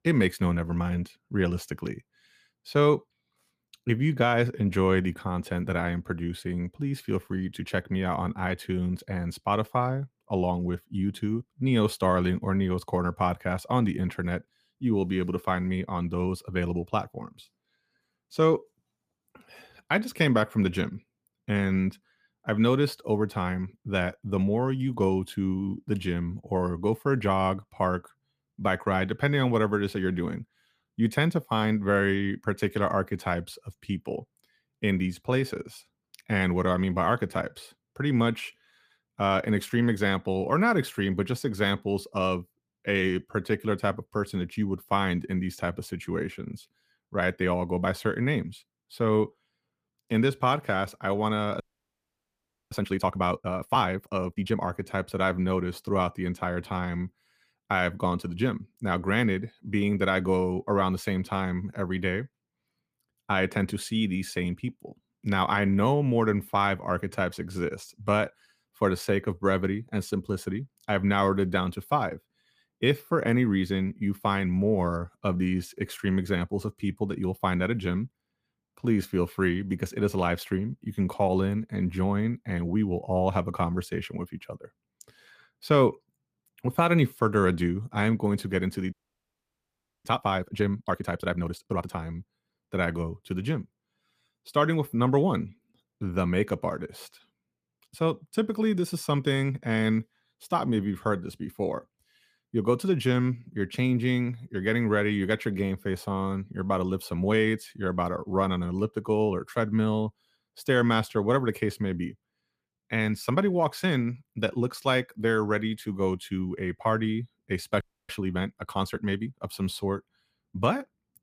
It makes no, never mind, realistically. So, if you guys enjoy the content that I am producing, please feel free to check me out on iTunes and Spotify. Along with YouTube, Neo Starling, or Neo's Corner podcast on the internet, you will be able to find me on those available platforms. So, I just came back from the gym, and I've noticed over time that the more you go to the gym or go for a jog, park, bike ride, depending on whatever it is that you're doing, you tend to find very particular archetypes of people in these places. And what do I mean by archetypes? Pretty much, uh, an extreme example or not extreme but just examples of a particular type of person that you would find in these type of situations right they all go by certain names so in this podcast i want to essentially talk about uh, five of the gym archetypes that i've noticed throughout the entire time i've gone to the gym now granted being that i go around the same time every day i tend to see these same people now i know more than five archetypes exist but for the sake of brevity and simplicity, I've narrowed it down to five. If for any reason you find more of these extreme examples of people that you'll find at a gym, please feel free because it is a live stream. You can call in and join, and we will all have a conversation with each other. So, without any further ado, I am going to get into the top five gym archetypes that I've noticed throughout the time that I go to the gym. Starting with number one, the makeup artist. So typically, this is something, and stop me if you've heard this before. You'll go to the gym, you're changing, you're getting ready, you got your game face on, you're about to lift some weights, you're about to run on an elliptical or treadmill, stairmaster, whatever the case may be. And somebody walks in that looks like they're ready to go to a party, a special event, a concert, maybe of some sort, but